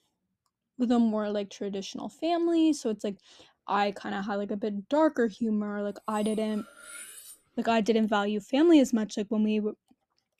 with a more like traditional family. So it's like I kind of had like a bit darker humor. Like I didn't like I didn't value family as much. Like when we